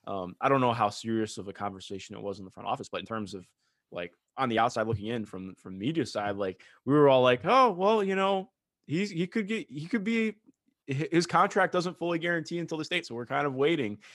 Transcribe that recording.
um i don't know how serious of a conversation it was in the front office but in terms of like on the outside looking in from from media side like we were all like oh well you know he's he could get he could be his contract doesn't fully guarantee until the state so we're kind of waiting